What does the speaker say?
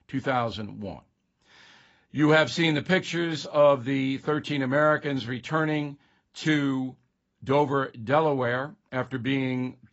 2001. You have seen the pictures of the 13 Americans returning to Dover, Delaware, after being